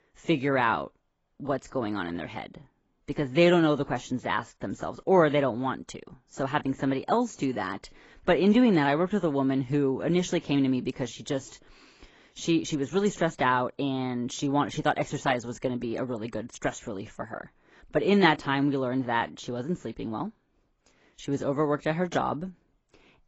figure out what's going on in their head because they don't know the questions to ask themselves or they don't want to. So having somebody else do that. But in doing that, I worked with a woman who initially came to me because she just she she was really stressed out and she want she thought exercise was going to be a really good stress relief for her. But in that time we learned that she wasn't sleeping well. She was overworked at her job,